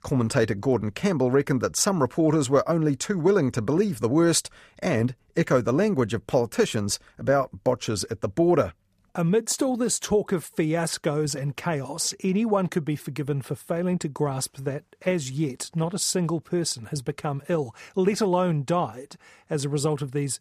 commentator Gordon Campbell reckoned that some reporters were only too willing to believe the worst and echo the language of politicians about botches at the border. Amidst all this talk of fiascos and chaos, anyone could be forgiven for failing to grasp that, as yet, not a single person has become ill, let alone died, as a result of these